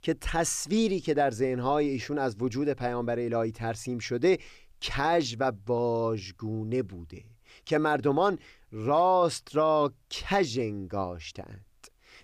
که تصویری که در ذهنهای ایشون از وجود پیامبر الهی ترسیم شده کج و باجگونه بوده که مردمان راست را کج انگاشتند